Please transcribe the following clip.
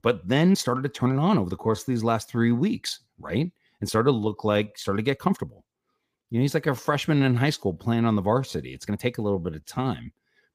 but then started to turn it on over the course of these last 3 weeks right and started to look like started to get comfortable you know he's like a freshman in high school playing on the varsity it's going to take a little bit of time